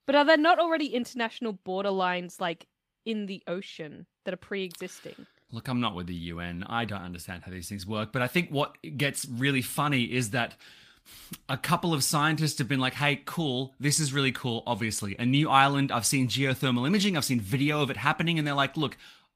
but are there not already international borderlines like in the ocean that are pre-existing look i'm not with the un i don't understand how these things work but i think what gets really funny is that a couple of scientists have been like hey cool this is really cool obviously a new island i've seen geothermal imaging i've seen video of it happening and they're like look